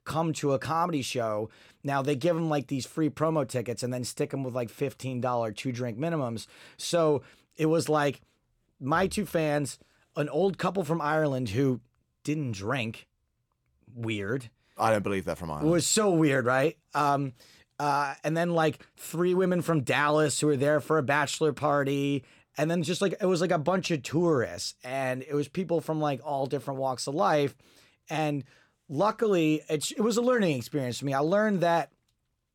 come to a comedy show. Now they give them like these free promo tickets and then stick them with like $15 to drink minimums. So it was like my two fans, an old couple from Ireland who didn't drink. Weird. I don't believe that from Ireland. It was so weird, right? Um uh and then like three women from Dallas who were there for a bachelor party. And then just like it was like a bunch of tourists and it was people from like all different walks of life. And Luckily, it was a learning experience for me. I learned that